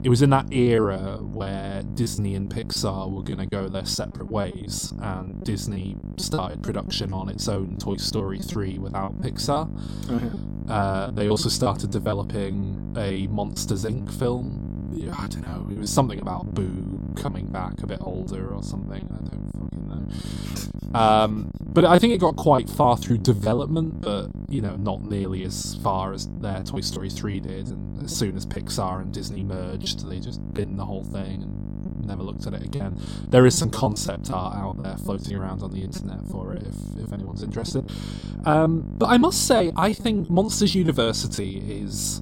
It was in that era where Disney and Pixar were going to go their separate ways, and Disney started production on its own Toy Story 3 without Pixar. Oh, yeah. uh, they also started developing a Monsters Inc. film. I don't know. It was something about Boo coming back a bit older or something. I don't fucking know. Um, but I think it got quite far through development, but you know not nearly as far as their toy story 3 did and as soon as pixar and disney merged they just bin the whole thing and never looked at it again there is some concept art out there floating around on the internet for it if, if anyone's interested um, but i must say i think monsters university is